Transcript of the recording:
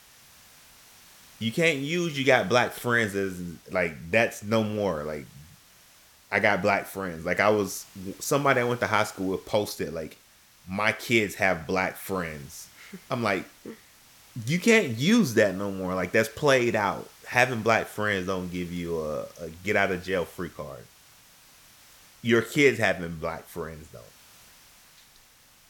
you can't use you got black friends as like that's no more. Like I got black friends. Like I was somebody that went to high school with posted like my kids have black friends. I'm like, you can't use that no more. Like that's played out. Having black friends don't give you a, a get out of jail free card. Your kids having black friends though.